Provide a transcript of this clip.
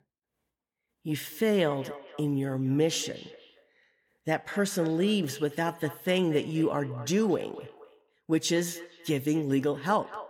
you failed. In your mission, that person leaves without the thing that you are doing, which is giving legal help.